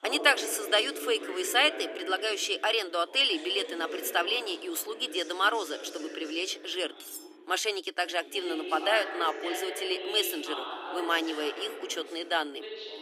Они также создают фейковые сайты, предлагающие аренду отелей, билеты на представления и услуги Деда Мороза, чтобы привлечь жертв. Мошенники также активно нападают на пользователей мессенджеров, выманивая их учетные данные.